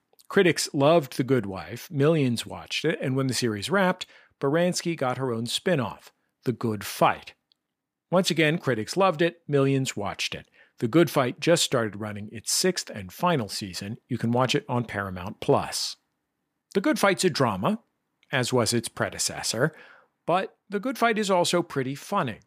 Critics loved The Good Wife, millions watched it, and when the series wrapped, Baranski got her own spin off, The Good Fight. Once again, critics loved it, millions watched it. The Good Fight just started running its sixth and final season. You can watch it on Paramount. Plus. The Good Fight's a drama, as was its predecessor but the good fight is also pretty funny